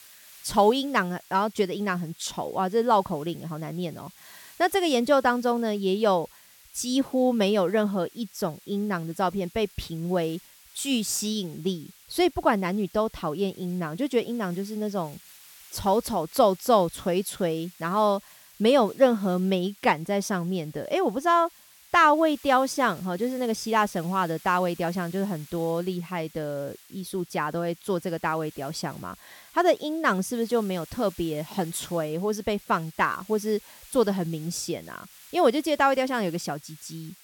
，愁阴囊，然后觉得阴囊很丑哇！这绕口令好难念哦。那这个研究当中呢，也有。几乎没有任何一种阴囊的照片被评为具吸引力，所以不管男女都讨厌阴囊，就觉得阴囊就是那种丑丑皱皱、垂垂，然后没有任何美感在上面的。诶，我不知道。大卫雕像哈，就是那个希腊神话的大卫雕像，就是很多厉害的艺术家都会做这个大卫雕像嘛。它的阴囊是不是就没有特别很垂，或是被放大，或是做的很明显啊？因为我就记得大卫雕像有个小鸡鸡